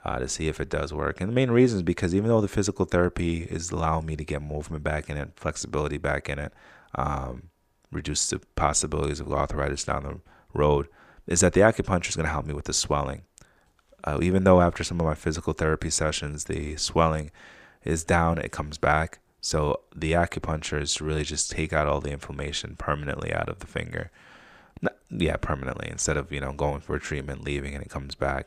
Uh, to see if it does work and the main reason is because even though the physical therapy is allowing me to get movement back in it flexibility back in it um, reduce the possibilities of arthritis down the road is that the acupuncture is going to help me with the swelling uh, even though after some of my physical therapy sessions the swelling is down it comes back so the acupuncture is to really just take out all the inflammation permanently out of the finger Not, yeah permanently instead of you know going for a treatment leaving and it comes